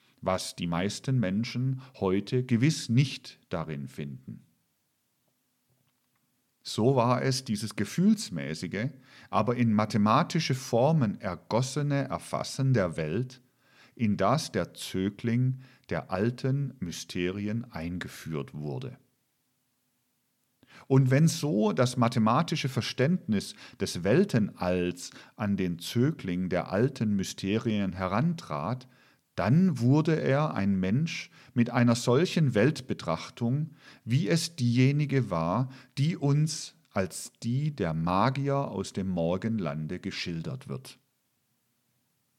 was die meisten Menschen heute gewiss nicht darin finden. So war es dieses gefühlsmäßige, aber in mathematische Formen ergossene Erfassen der Welt, in das der Zögling der alten Mysterien eingeführt wurde. Und wenn so das mathematische Verständnis des Weltenalls an den Zögling der alten Mysterien herantrat, dann wurde er ein Mensch mit einer solchen Weltbetrachtung, wie es diejenige war, die uns als die der Magier aus dem Morgenlande geschildert wird.